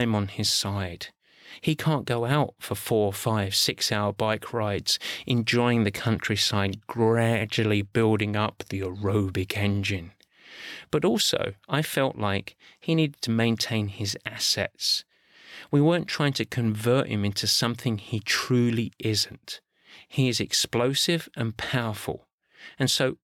on his side. He can't go out for four, five, six hour bike rides, enjoying the countryside, gradually building up the aerobic engine. But also, I felt like he needed to maintain his assets. We weren't trying to convert him into something he truly isn't. He is explosive and powerful. And so